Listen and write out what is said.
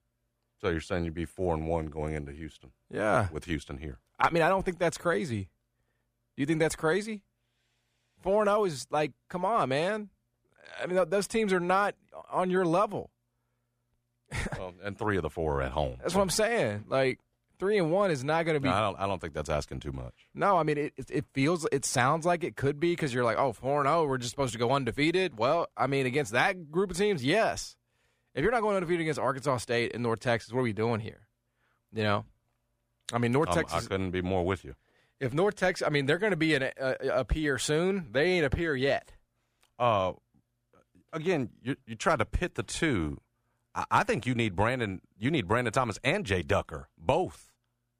So you're saying you'd be four and one going into Houston? Yeah, with Houston here. I mean, I don't think that's crazy. You think that's crazy? Four and oh is like, come on, man. I mean, those teams are not on your level. well, and three of the four are at home. That's what I'm saying. Like, three and one is not going to be. No, I, don't, I don't. think that's asking too much. No, I mean, it. It feels. It sounds like it could be because you're like, oh, four and oh, we're just supposed to go undefeated. Well, I mean, against that group of teams, yes. If you're not going undefeated against Arkansas State and North Texas, what are we doing here? You know, I mean, North um, Texas. I couldn't be more with you. If North Texas, I mean, they're going to be an appear a soon. They ain't a appear yet. Uh, again, you you try to pit the two. I, I think you need Brandon. You need Brandon Thomas and Jay Ducker both.